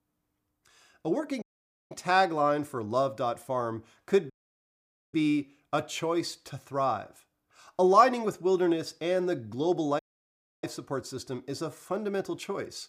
A working tagline for Love.Farm could be A Choice to Thrive. Aligning with wilderness and the global life support system is a fundamental choice